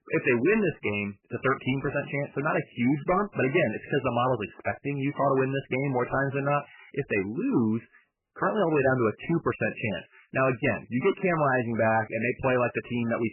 if they win this game it's a 13% chance so not a huge bump but again it's because the models expecting utah to win this game more times than not if they lose Currently, all the way down to a two percent chance. Now, again, you get Cam rising back, and they play like the team that we